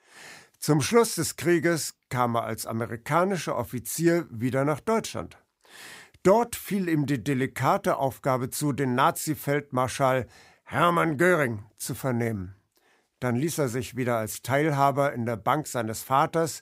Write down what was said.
Zum Schluss des Krieges kam er als amerikanischer Offizier wieder nach Deutschland. Dort fiel ihm die delikate Aufgabe zu, den Nazi-Feldmarschall Hermann Göring zu vernehmen. Dann ließ er sich wieder als Teilhaber in der Bank seines Vaters,